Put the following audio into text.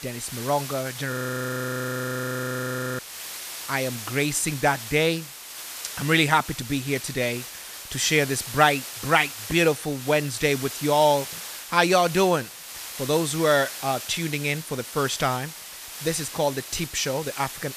Dennis Moronga, General I am gracing that day. I'm really happy to be here today to share this bright, bright, beautiful Wednesday with y'all how y'all doing for those who are uh, tuning in for the first time this is called the tip show the african